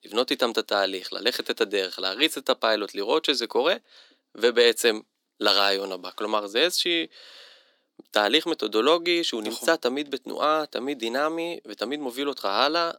לבנות איתם את התהליך, ללכת את הדרך, להריץ את הפיילוט, לראות שזה קורה, ובעצם לרעיון הבא. כלומר, זה איזושהי... תהליך מתודולוגי שהוא נכון. נמצא תמיד בתנועה תמיד דינמי ותמיד מוביל אותך הלאה